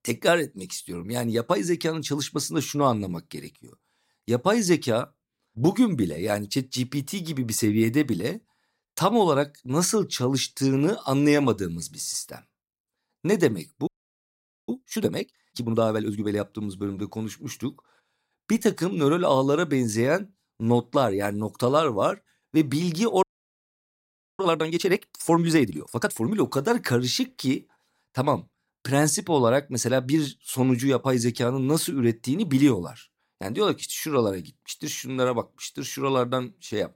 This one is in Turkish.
Tekrar etmek istiyorum. Yani yapay zeka'nın çalışmasında şunu anlamak gerekiyor. Yapay zeka bugün bile, yani chat GPT gibi bir seviyede bile, tam olarak nasıl çalıştığını anlayamadığımız bir sistem. Ne demek bu? Şu demek ki bunu daha evvel Özgür Beyle yaptığımız bölümde konuşmuştuk. Bir takım nöral ağlara benzeyen notlar, yani noktalar var ve bilgi oralardan geçerek formülize ediliyor. Fakat formül o kadar karışık ki tamam. Prensip olarak mesela bir sonucu yapay zekanın nasıl ürettiğini biliyorlar. Yani diyorlar ki işte şuralara gitmiştir, şunlara bakmıştır, şuralardan şey